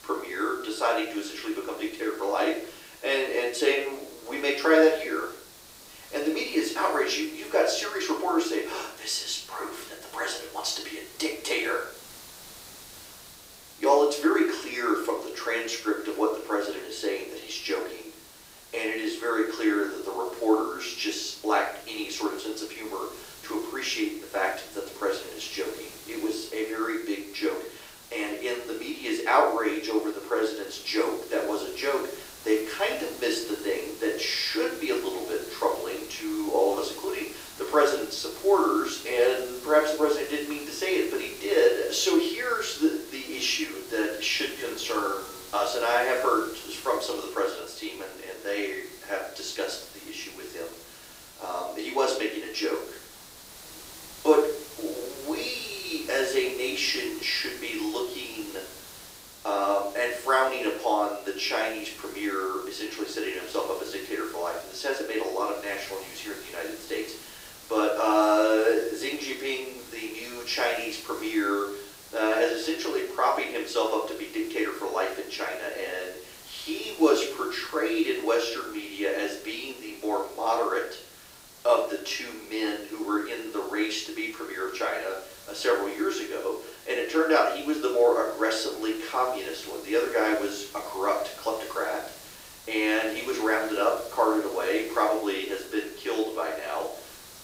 premier deciding to essentially become dictator for life and, and saying, We may try that here. And the media is outraged. You've, you've got serious reporters saying, This is proof that the president wants to be a dictator. Y'all, it's very clear from the transcript of what the president is saying that he's joking. And it is very clear that the reporters just lack any sort of sense of humor to appreciate the fact that the president is joking. It was a very big joke. And in the media's outrage over the president's joke, that was a joke. They've kind of missed the thing that should be a little bit troubling to all of us, including the president's supporters. And perhaps the president didn't mean to say it, but he did. So here's the the issue that should concern us. And I have heard from some of the president's team, and and they have discussed the issue with him. Um, he was making a joke, but. We as a nation should be looking um, and frowning upon the Chinese Premier essentially setting himself up as dictator for life. And this hasn't made a lot of national news here in the United States, but Xi uh, Jinping, the new Chinese Premier, uh, has essentially propping himself up to be dictator for life in China. And he was portrayed in Western media as being the more moderate. Of the two men who were in the race to be premier of China uh, several years ago. And it turned out he was the more aggressively communist one. The other guy was a corrupt kleptocrat. And he was rounded up, carted away, probably has been killed by now.